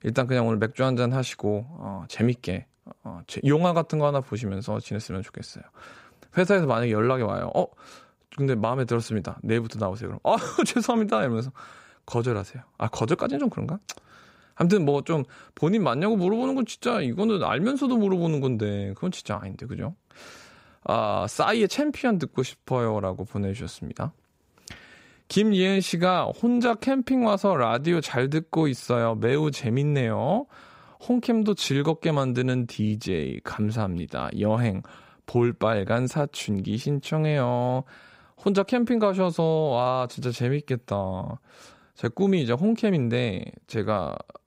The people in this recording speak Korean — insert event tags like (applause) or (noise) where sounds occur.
일단 그냥 오늘 맥주 한잔 하시고 어 재밌게 어 제, 영화 같은 거 하나 보시면서 지냈으면 좋겠어요. 회사에서 만약 에 연락이 와요. 어, 근데 마음에 들었습니다. 내일부터 나오세요 그럼. 아 어, (laughs) 죄송합니다. 이러면서. 거절하세요. 아거절까지는좀 그런가? 아무튼 뭐좀 본인 맞냐고 물어보는 건 진짜 이거는 알면서도 물어보는 건데 그건 진짜 아닌데 그죠? 아 싸이의 챔피언 듣고 싶어요라고 보내주셨습니다. 김예은 씨가 혼자 캠핑 와서 라디오 잘 듣고 있어요. 매우 재밌네요. 홈캠도 즐겁게 만드는 DJ 감사합니다. 여행 볼빨간 사춘기 신청해요. 혼자 캠핑 가셔서 와 진짜 재밌겠다. 제 꿈이 이제 홈캠인데 제가